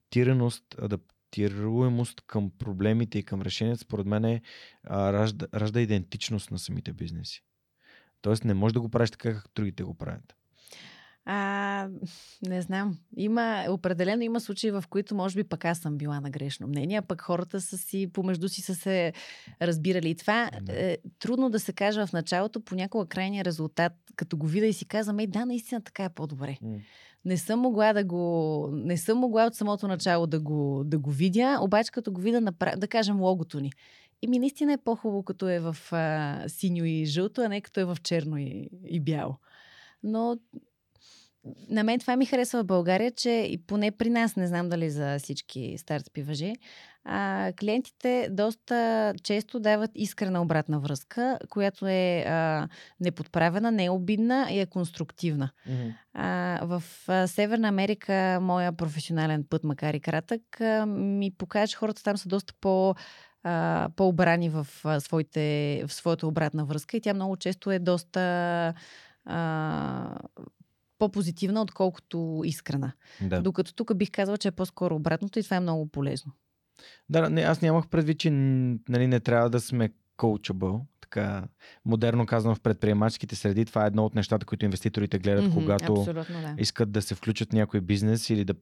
адаптируемост към проблемите и към решението, според мен, е, а, ражда, ражда идентичност на самите бизнеси. Тоест не може да го правиш така, как другите го правят. А, не знам. Има, определено има случаи, в които може би пък аз съм била на грешно мнение, а пък хората са си помежду си са се разбирали и това. А, да. Е, трудно да се каже в началото, понякога крайния резултат като го видя и си казвам, ей да, наистина така е по-добре. Не съм могла да го, не съм могла от самото начало да го видя, обаче като го видя, да кажем логото ни. И ми, наистина, е по-хубаво като е в а, синьо и жълто, а не като е в черно и, и бяло. Но на мен това ми харесва в България, че и поне при нас, не знам дали за всички старцпи въжи, клиентите доста често дават искрена обратна връзка, която е а, неподправена, необидна и е конструктивна. Mm-hmm. А, в а, Северна Америка, моя професионален път, макар и кратък, а, ми покажа, че хората там са доста по- по обрани в, в своята обратна връзка, и тя много често е доста а, по-позитивна, отколкото искрена. Да. Докато тук бих казала, че е по-скоро обратното и това е много полезно. Да, не, аз нямах предвид, че нали, не трябва да сме така модерно казано в предприемачските среди, това е едно от нещата, които инвеститорите гледат, mm-hmm, когато да. искат да се включат в някой бизнес или да